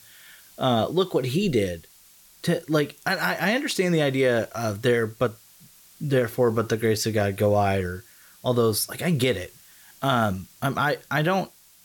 uh look what he did to like i i understand the idea of there but therefore but the grace of god go i or all those like i get it um i i don't